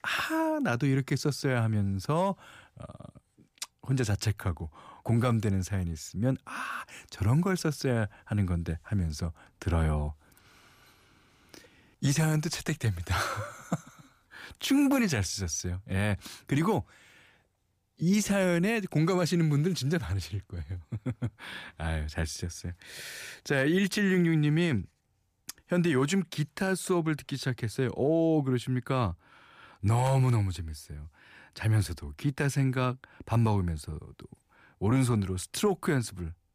아, 나도 이렇게 썼어야 하면서 어, 혼자 자책하고 공감되는 사연이 있으면 아 저런 걸 썼어야 하는 건데 하면서 들어요 이 사연도 채택됩니다 충분히 잘 쓰셨어요 예 그리고 이 사연에 공감하시는 분들 진짜 많으실 거예요 아 아유, 잘 쓰셨어요 자 1766님이 현대 요즘 기타 수업을 듣기 시작했어요 오 그러십니까 너무너무 재밌어요 자면서도 기타 생각, 밥 먹으면서도 오른손으로 스트로크 연습을